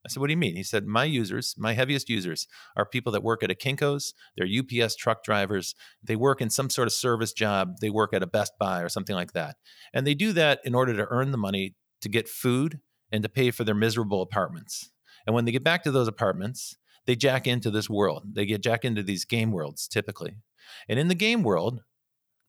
I said, "What do you mean?" He said, "My users, my heaviest users, are people that work at a Kinko's. They're UPS truck drivers. They work in some sort of service job. They work at a Best Buy or something like that. And they do that in order to earn the money to get food and to pay for their miserable apartments. And when they get back to those apartments, they jack into this world. They get jack into these game worlds, typically. And in the game world."